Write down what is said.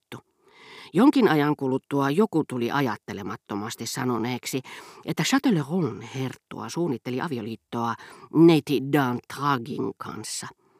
Jonkin ajan kuluttua joku tuli ajattelemattomasti sanoneeksi, että Châteleron herttua suunnitteli avioliittoa Neti Tragin kanssa.